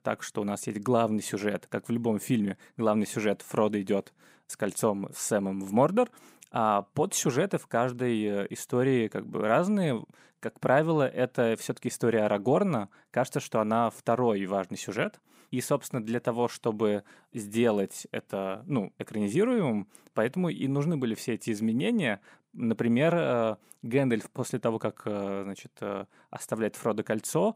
так, что у нас есть главный сюжет, как в любом фильме, главный сюжет Фродо идет с кольцом с Сэмом в Мордор, а подсюжеты в каждой истории как бы разные. Как правило, это все таки история Арагорна. Кажется, что она второй важный сюжет. И, собственно, для того, чтобы сделать это, ну, экранизируемым, поэтому и нужны были все эти изменения. Например, Гэндальф после того, как, значит, оставляет Фродо кольцо,